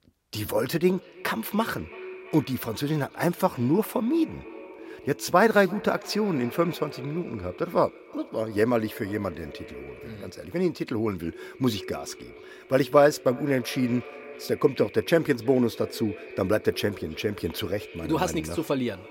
die wollte den Kampf machen. Und die Französin hat einfach nur vermieden. Die hat zwei, drei gute Aktionen in 25 Minuten gehabt. Das war, das war jämmerlich für jemanden, der einen Titel holen will. Ganz ehrlich, wenn ich einen Titel holen will, muss ich Gas geben. Weil ich weiß, beim Unentschieden ist der, kommt doch der Champions-Bonus dazu, dann bleibt der Champion Champion zu Recht. Du hast Meinung nichts nach. zu verlieren.